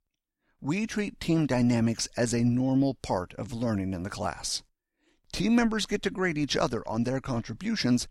We treat team dynamics as a normal part of learning in the class. Team members get to grade each other on their contributions